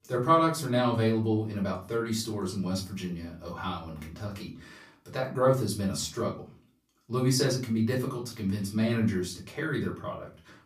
Their products are now available in about 30 stores in West Virginia, Ohio, and Kentucky, but that growth has been a struggle. Louis says it can be difficult to convince managers to carry their product